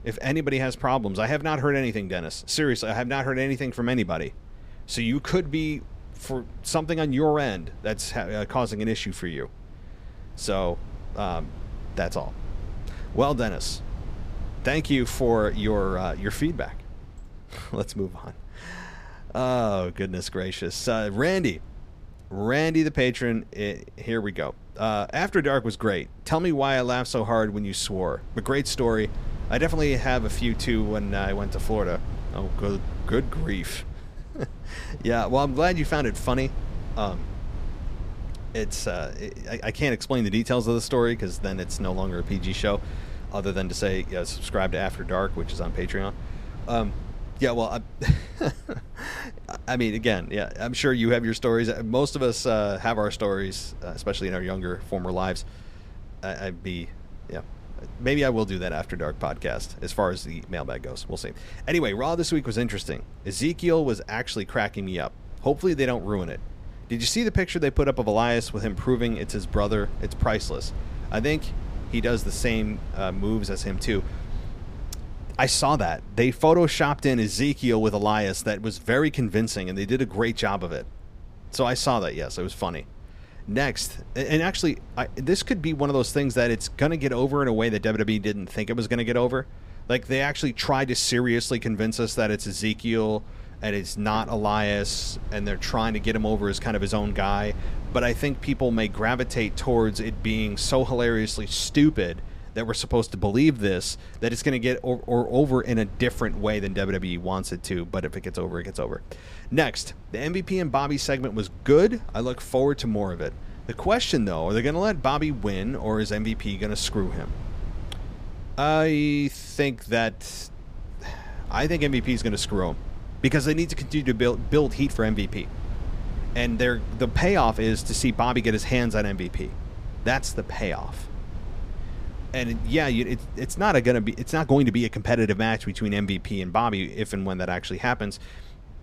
if anybody has problems, I have not heard anything, Dennis. Seriously, I have not heard anything from anybody. So, you could be for something on your end that's ha- causing an issue for you. So, um, that's all. Well, Dennis. Thank you for your uh, your feedback. Let's move on. Oh goodness gracious, uh, Randy, Randy the patron. It, here we go. Uh, After Dark was great. Tell me why I laughed so hard when you swore. But great story. I definitely have a few too when I went to Florida. Oh good good grief. yeah. Well, I'm glad you found it funny. Um, it's uh, it, I, I can't explain the details of the story because then it's no longer a PG show. Other than to say, yeah, subscribe to After Dark, which is on Patreon. Um, yeah, well, I, I mean, again, yeah, I'm sure you have your stories. Most of us uh, have our stories, uh, especially in our younger, former lives. I, I'd be, yeah, maybe I will do that After Dark podcast as far as the mailbag goes. We'll see. Anyway, Raw this week was interesting. Ezekiel was actually cracking me up. Hopefully, they don't ruin it. Did you see the picture they put up of Elias with him proving it's his brother? It's priceless. I think. He does the same uh, moves as him, too. I saw that. They photoshopped in Ezekiel with Elias, that was very convincing, and they did a great job of it. So I saw that. Yes, it was funny. Next, and actually, I, this could be one of those things that it's going to get over in a way that WWE didn't think it was going to get over. Like they actually tried to seriously convince us that it's Ezekiel and it's not Elias, and they're trying to get him over as kind of his own guy. But I think people may gravitate towards it being so hilariously stupid that we're supposed to believe this that it's going to get or, or over in a different way than WWE wants it to. But if it gets over, it gets over. Next, the MVP and Bobby segment was good. I look forward to more of it. The question, though, are they going to let Bobby win or is MVP going to screw him? i think that i think mvp is going to screw him because they need to continue to build, build heat for mvp and their the payoff is to see bobby get his hands on mvp that's the payoff and yeah you, it, it's not a gonna be it's not going to be a competitive match between mvp and bobby if and when that actually happens